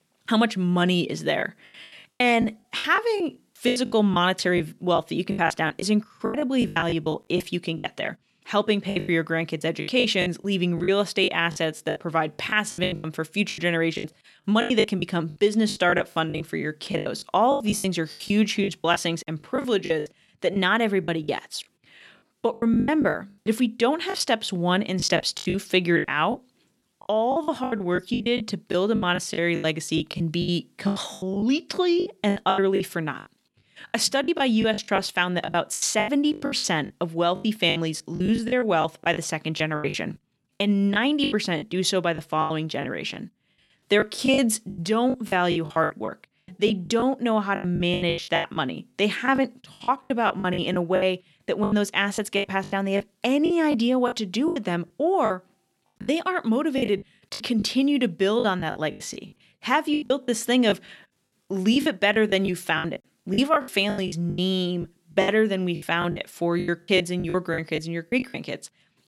How much money is there? And having physical monetary wealth that you can pass down is incredibly valuable if you can get there helping pay for your grandkids' educations leaving real estate assets that provide passive income for future generations money that can become business startup funding for your kiddos all of these things are huge huge blessings and privileges that not everybody gets but remember that if we don't have steps one and steps two figured out all the hard work you did to build a monastery legacy can be completely and utterly for naught a study by US Trust found that about 70% of wealthy families lose their wealth by the second generation, and 90% do so by the following generation. Their kids don't value hard work. They don't know how to manage that money. They haven't talked about money in a way that when those assets get passed down, they have any idea what to do with them, or they aren't motivated to continue to build on that legacy. Have you built this thing of leave it better than you found it? Leave our family's name better than we found it for your kids and your grandkids and your great grandkids.